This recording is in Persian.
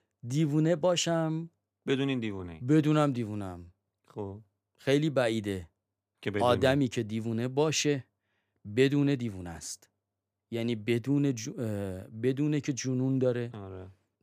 دیوونه باشم بدون این دیوونه بدونم دیوونم خب خیلی بعیده که آدمی ایم. که دیوونه باشه بدون دیوونه است یعنی بدون جو... بدونه که جنون داره آره.